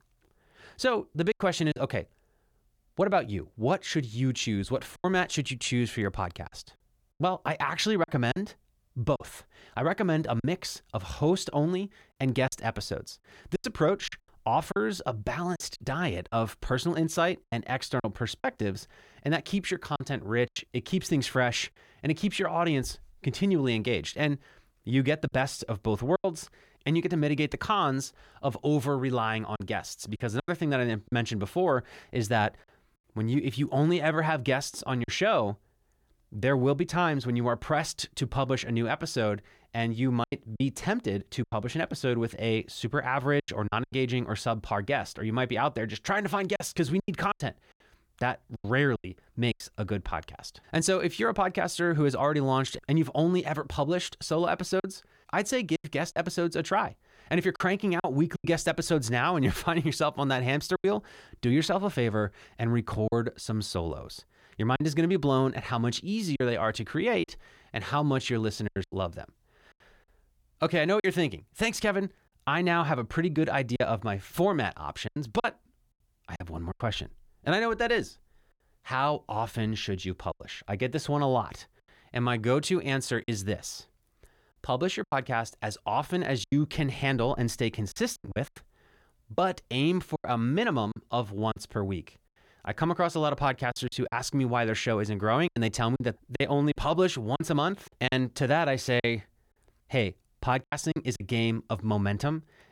So the big question is okay, what about you? What should you choose? What format should you choose for your podcast? Well, I actually recommend both. I recommend a mix of host-only and guest episodes. This approach offers a balanced diet of personal insight and external perspectives, and that keeps your content rich. It keeps things fresh and it keeps your audience continually engaged. And you get the best of both worlds and you get to mitigate the cons of over relying on guests because another thing that I mentioned before is that when you if you only ever have guests on your show, there will be times when you are pressed to publish a new episode, and you might be tempted to publish an episode with a super average or non engaging or subpar guest. Or you might be out there just trying to find guests because we need content. That rarely makes a good podcast. And so, if you're a podcaster who has already launched and you've only ever published solo episodes, I'd say give guest episodes a try. And if you're cranking out weekly guest episodes now and you're finding yourself on that hamster wheel, do yourself a favor and record some solos. Your mind is going to be blown at how much easier they are to create and how much your listeners love them. Okay, I know what you're thinking. Thanks, Kevin. I now have a pretty good idea of my format options, but I have one more question. And I know what that is. How often should you publish? I get this one a lot. And my go to answer is this publish your podcast as often as you can handle and stay consistent with, but aim for a minimum of once per week. I come across a lot of podcasters who ask me why their show isn't growing, and they tell me that they only publish once a month. And to that, I say, hey, podcasting is a game of momentum,